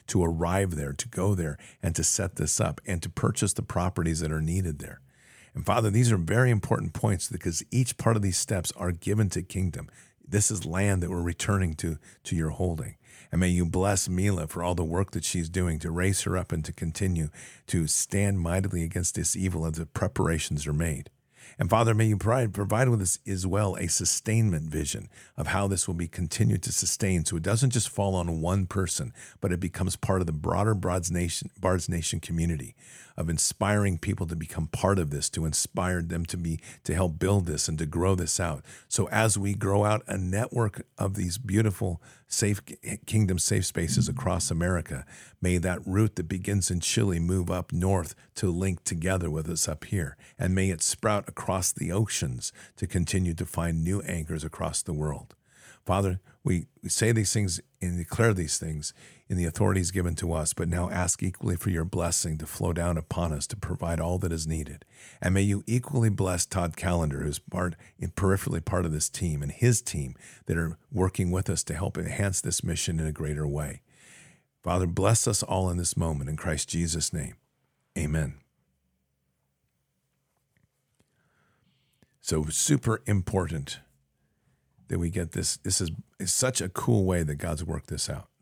to arrive there, to go there, and to set this up, and to purchase the properties that are needed there. And Father, these are very important points because each part of these steps are given to kingdom. This is land that we're returning to to your holding. And may you bless Mila for all the work that she's doing to raise her up and to continue to stand mightily against this evil as the preparations are made. And Father, may you provide, provide with us as well a sustainment vision of how this will be continued to sustain so it doesn't just fall on one person, but it becomes part of the broader Bards Nation, Broads Nation community. Of inspiring people to become part of this, to inspire them to be to help build this and to grow this out. So as we grow out a network of these beautiful, safe kingdom, safe spaces across America, may that root that begins in Chile move up north to link together with us up here, and may it sprout across the oceans to continue to find new anchors across the world. Father, we say these things and declare these things. In the authorities given to us, but now ask equally for your blessing to flow down upon us to provide all that is needed, and may you equally bless Todd Calendar, who's part peripherally part of this team and his team that are working with us to help enhance this mission in a greater way. Father, bless us all in this moment in Christ Jesus' name, Amen. So super important that we get this. This is such a cool way that God's worked this out.